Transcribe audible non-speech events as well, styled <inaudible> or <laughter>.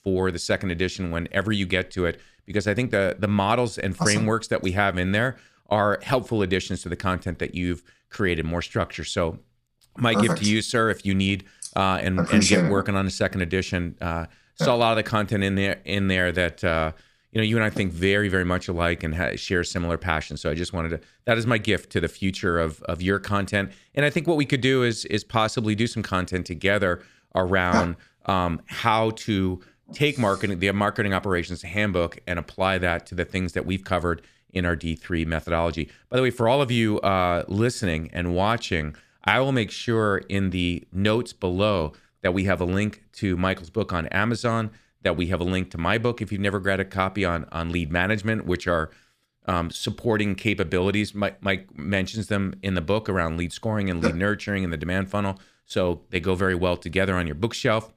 for the second edition whenever you get to it, because I think the the models and awesome. frameworks that we have in there are helpful additions to the content that you've created more structure. So my gift to you, sir, if you need uh and, and get working on a second edition, uh, Saw a lot of the content in there. In there, that uh, you know, you and I think very, very much alike and ha- share similar passions. So I just wanted to. That is my gift to the future of of your content. And I think what we could do is is possibly do some content together around um, how to take marketing the marketing operations handbook and apply that to the things that we've covered in our D three methodology. By the way, for all of you uh, listening and watching, I will make sure in the notes below. That we have a link to Michael's book on Amazon, that we have a link to my book if you've never grabbed a copy on, on lead management, which are um, supporting capabilities. Mike mentions them in the book around lead scoring and lead <laughs> nurturing and the demand funnel. So they go very well together on your bookshelf